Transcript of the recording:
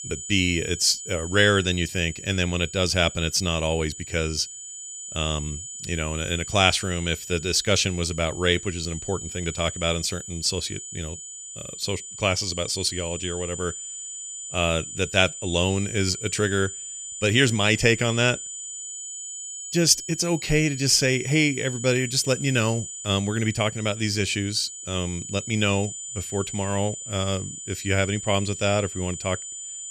but B, it's uh, rarer than you think. And then when it does happen, it's not always because, um, you know, in a classroom, if the discussion was about rape, which is an important thing to talk about in certain associate, you know, uh, social classes about sociology or whatever, uh, that that alone is a trigger. But here's my take on that. Just, it's okay to just say, Hey everybody, just letting you know, um, we're going to be talking about these issues. Um, let me know before tomorrow, um, uh, if you have any problems with that, or if we want to talk